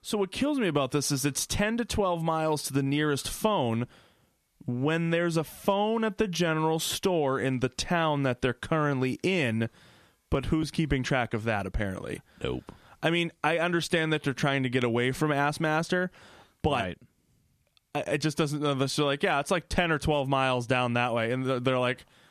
so, what kills me about this is it's 10 to 12 miles to the nearest phone when there's a phone at the general store in the town that they're currently in. But who's keeping track of that, apparently? Nope. I mean, I understand that they're trying to get away from Assmaster, but right. it just doesn't. They're like, yeah, it's like 10 or 12 miles down that way. And they're like,